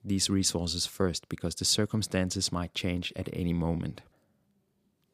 these resources first because the circumstances might change at any moment.